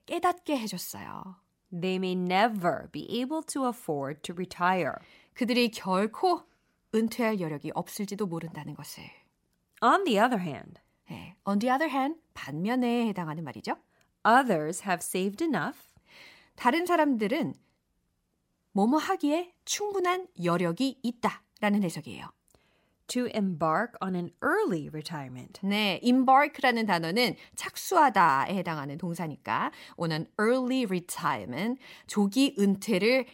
깨닫게 해줬어요 (they may never be able to afford to retire) 그들이 결코 은퇴할 여력이 없을지도 모른다는 것을 (on the other hand) 예 네, (on the other hand) 반면에 해당하는 말이죠 (others have saved enough) 다른 사람들은 뭐뭐 하기에 충분한 여력이 있다라는 해석이에요. to embark on an early retirement. 네, embark라는 단어는 착수하다에 해당하는 동사니까, 오늘 early retirement, 조기 은퇴를